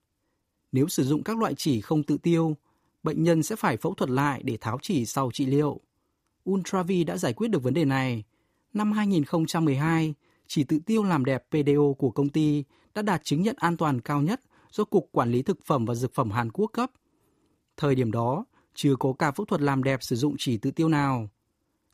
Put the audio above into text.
Nếu sử dụng các loại chỉ không tự tiêu, bệnh nhân sẽ phải phẫu thuật lại để tháo chỉ sau trị liệu. Ultravi đã giải quyết được vấn đề này. Năm 2012, chỉ tự tiêu làm đẹp PDO của công ty đã đạt chứng nhận an toàn cao nhất do Cục Quản lý Thực phẩm và Dược phẩm Hàn Quốc cấp. Thời điểm đó, chưa có cả phẫu thuật làm đẹp sử dụng chỉ tự tiêu nào.